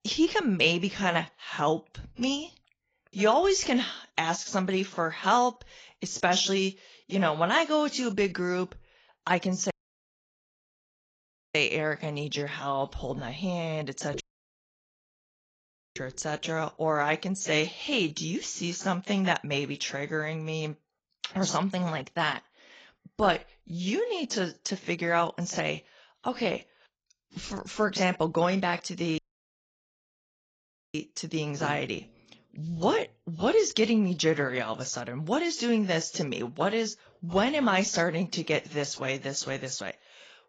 he can maybe kind of help me. You always can ask somebody for help, especially, you know, when I go to a big group. I can say, Eric, I need your help, hold my hand, etc., cetera, etc. Cetera. Or I can say, Hey, do you see something that may be triggering me, or something like that? But you need to to figure out and say, Okay, for for example, going back to the to the anxiety, what what is getting me jittery all of a sudden? What is doing this to me? What is when am I starting to get this way, this way, this way?